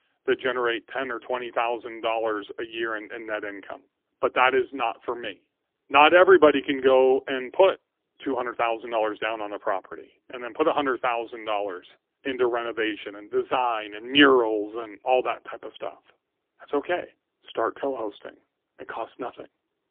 that generate ten or $20,000 a year in, in net income, but that is not for me. Not everybody can go and put $200,000 down on a property and then put $100,000 into renovation and design and murals and all that type of stuff. That's okay. Start co hosting. It costs nothing.